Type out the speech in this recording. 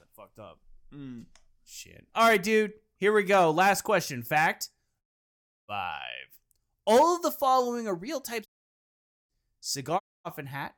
fucked up. Mm. Shit. All right, dude. Here we go. Last question. Fact five. All of the following are real types cigar coffin hat,